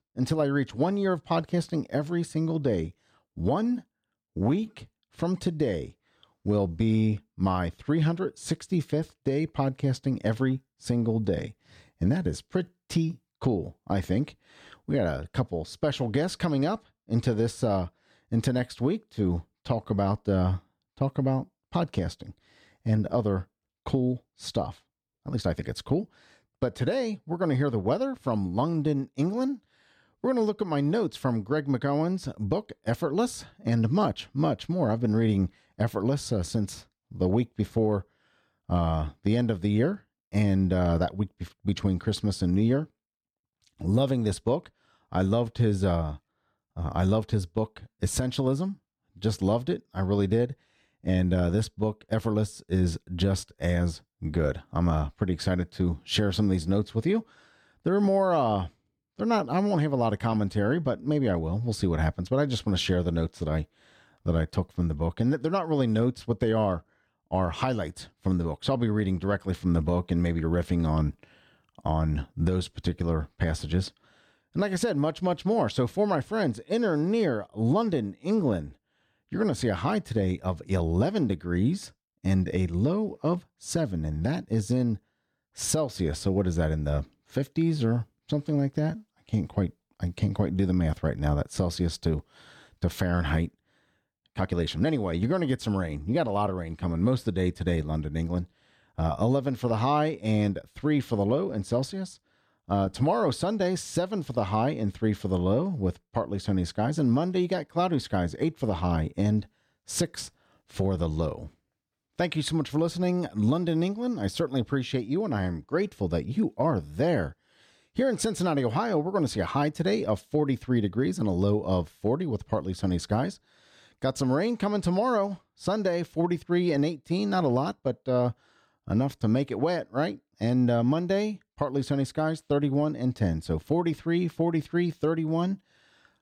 until i reach one year of podcasting every single day one week from today will be my 365th day podcasting every single day and that is pretty cool i think we got a couple of special guests coming up into this uh, into next week to talk about uh, talk about podcasting and other cool stuff at least I think it's cool but today we're gonna to hear the weather from London England we're gonna look at my notes from Greg McGowan's book effortless and much much more I've been reading effortless uh, since the week before uh, the end of the year and uh, that week be- between Christmas and New Year loving this book I loved his uh, uh, I loved his book essentialism just loved it I really did. And uh, this book, Effortless, is just as good. I'm uh, pretty excited to share some of these notes with you. They're more, uh, they're not. I won't have a lot of commentary, but maybe I will. We'll see what happens. But I just want to share the notes that I that I took from the book, and they're not really notes. What they are are highlights from the book. So I'll be reading directly from the book, and maybe riffing on on those particular passages. And like I said, much much more. So for my friends in or near London, England. You're going to see a high today of 11 degrees and a low of seven, and that is in Celsius. So what is that in the 50s or something like that? I can't quite I can't quite do the math right now. That Celsius to to Fahrenheit calculation. Anyway, you're going to get some rain. You got a lot of rain coming most of the day today, London, England. Uh, 11 for the high and three for the low in Celsius. Uh, tomorrow, Sunday, seven for the high and three for the low with partly sunny skies. And Monday, you got cloudy skies, eight for the high and six for the low. Thank you so much for listening, London, England. I certainly appreciate you and I am grateful that you are there. Here in Cincinnati, Ohio, we're going to see a high today of 43 degrees and a low of 40 with partly sunny skies. Got some rain coming tomorrow, Sunday, 43 and 18. Not a lot, but uh, enough to make it wet, right? And uh, Monday, partly sunny skies, 31 and 10. So 43, 43, 31